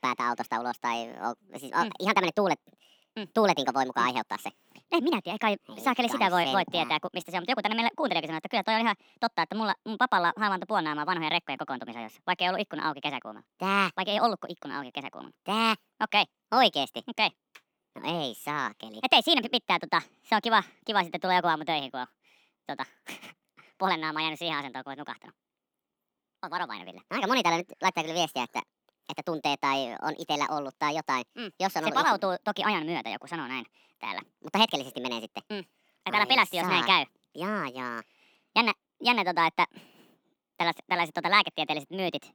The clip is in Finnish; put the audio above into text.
päätä autosta ulos tai siis... mm. ihan tämmöinen tuulet... mm. tuuletinko voi mukaan mm. aiheuttaa se? Ei minä tiedä. Ei, kai... Ei saakeli sitä voi... voi tietää, ku... mistä se on. Mutta joku tänne meille kuuntelijakin sanoi, että kyllä toi on ihan totta, että mulla, mun papalla halvaantui puolnaamaan vanhojen rekkojen kokoontumisajoissa, vaikka ei ollut ikkuna auki kesäkuumalla. Tää? Vaikka ei ollut kuin ikkuna auki kesäkuumalla. Tää? Okei. Okay. Oikeesti? Okei. Okay. No ei saakeli. Että ei siinä pitää, tuota, se on kiva, kiva sitten tulla joku aamu töihin, kun on tota, jäänyt siihen asentoon, kun olet nukahtanut. Varovainen Ville. No aika moni täällä nyt laittaa kyllä viestiä, että, että tuntee tai on itellä ollut tai jotain. Mm. Jos on Se ollut palautuu ik- toki ajan myötä, joku sanoo näin täällä. Mutta hetkellisesti menee sitten. Mm. täällä pelästi, jos näin käy. Jaa, jaa. Jännä, jännä tota, että tällaist, tällaiset tota lääketieteelliset myytit,